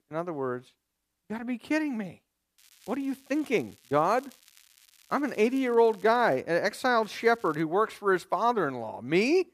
in other words you got to be kidding me what are you thinking god i'm an eighty year old guy an exiled shepherd who works for his father-in-law me.